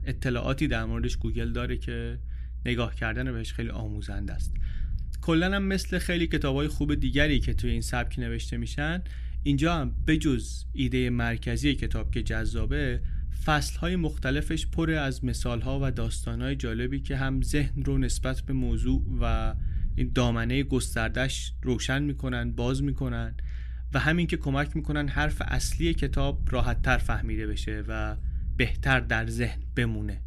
اطلاعاتی در موردش گوگل داره که نگاه کردن رو بهش خیلی آموزند است کلا هم مثل خیلی کتابای خوب دیگری که توی این سبک نوشته میشن اینجا هم بجز ایده مرکزی کتاب که جذابه فصل های مختلفش پر از مثال ها و داستان های جالبی که هم ذهن رو نسبت به موضوع و این دامنه گستردش روشن میکنن باز میکنن و همین که کمک میکنن حرف اصلی کتاب راحت تر فهمیده بشه و بهتر در ذهن بمونه